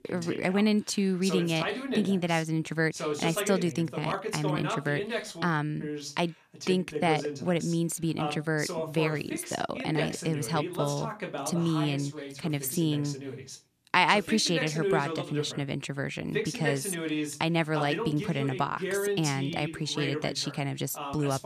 i went into reading it thinking that i was an introvert and i still do think that i'm an introvert um i think that what it means to be an introvert varies though and i it was helpful to me in kind of seeing i appreciated her broad definition of introversion because i never like being put in a box and i appreciated that she kind of just blew up